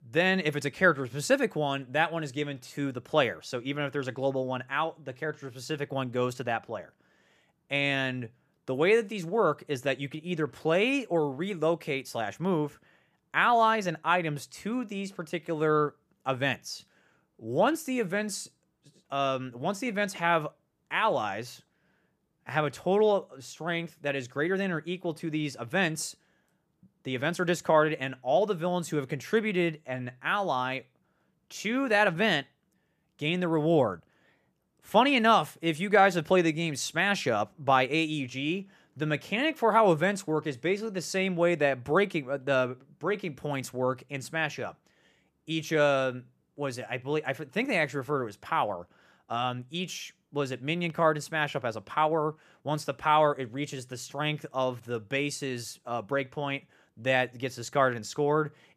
Then, if it's a character-specific one, that one is given to the player. So, even if there's a global one out, the character-specific one goes to that player. And the way that these work is that you can either play or relocate/slash move allies and items to these particular events. Once the events, um, once the events have allies, have a total strength that is greater than or equal to these events. The events are discarded, and all the villains who have contributed an ally to that event gain the reward. Funny enough, if you guys have played the game Smash Up by AEG, the mechanic for how events work is basically the same way that breaking uh, the breaking points work in Smash Up. Each uh, was it I believe I think they actually refer to it as power. Um, each was it minion card in Smash Up has a power. Once the power it reaches the strength of the base's uh, breakpoint. That gets discarded and scored.